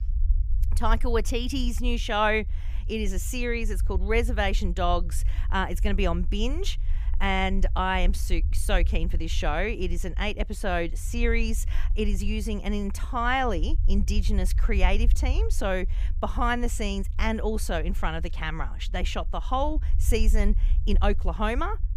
Taika Watiti's new show. It is a series, it's called Reservation Dogs. Uh, it's going to be on binge and i am so, so keen for this show it is an eight episode series it is using an entirely indigenous creative team so behind the scenes and also in front of the camera they shot the whole season in oklahoma